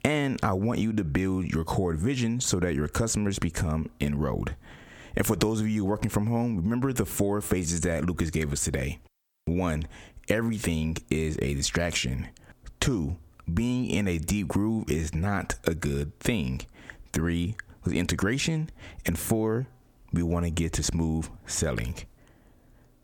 and I want you to build your core vision so that your customers become enrolled. And for those of you working from home, remember the four phases that Lucas gave us today. One, everything is a distraction. Two, being in a deep groove is not a good thing. Three, with integration. And four, we want to get to smooth selling.